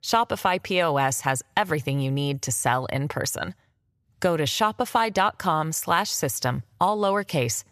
Shopify POS has everything you need to sell in person. Go to shopify.com/system, all lowercase,